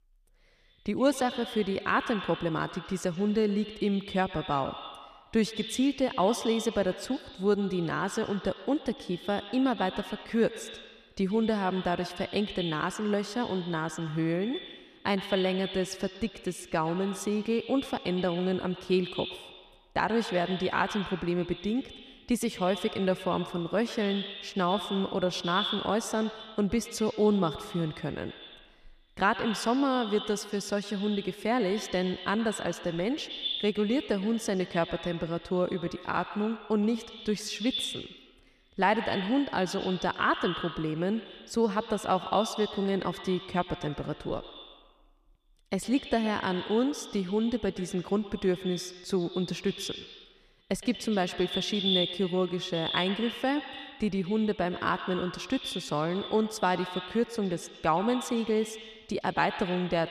Die Ursache für die Atemproblematik dieser Hunde liegt im Körperbau. Durch gezielte Auslese bei der Zucht wurden die Nase und der Unterkiefer immer weiter verkürzt. Die Hunde haben dadurch verengte Nasenlöcher und Nasenhöhlen, ein verlängertes, verdicktes Gaumensegel und Veränderungen am Kehlkopf. Dadurch werden die Atemprobleme bedingt, die sich häufig in der Form von Röcheln, Schnaufen oder Schnarchen äußern und bis zur Ohnmacht führen können. Gerade im Sommer wird das für solche Hunde gefährlich, denn anders als der Mensch reguliert der Hund seine Körpertemperatur über die Atmung und nicht durchs Schwitzen. Leidet ein Hund also unter Atemproblemen, so hat das auch Auswirkungen auf die Körpertemperatur. Es liegt daher an uns, die Hunde bei diesem Grundbedürfnis zu unterstützen. Es gibt zum Beispiel verschiedene chirurgische Eingriffe, die die Hunde beim Atmen unterstützen sollen, und zwar die Verkürzung des Gaumensegels, die Erweiterung der